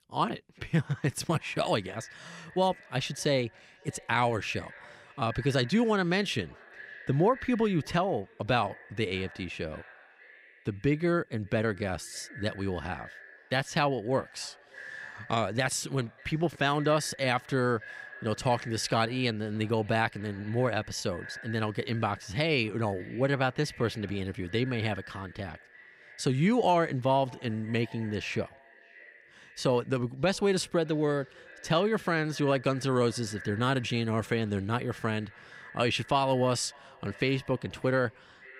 on it. it's my show, I guess. Well, I should say it's our show uh, because I do want to mention the more people you tell about the AFD show, the bigger and better guests that we will have. That's how it works. Uh, that's when people found us after. You know, talking to Scott E., and then they go back, and then more episodes. And then I'll get inboxes hey, you know, what about this person to be interviewed? They may have a contact. So you are involved in making this show. So the best way to spread the word, tell your friends who are like Guns N' Roses if they're not a GNR fan, they're not your friend. Uh, you should follow us on Facebook and Twitter.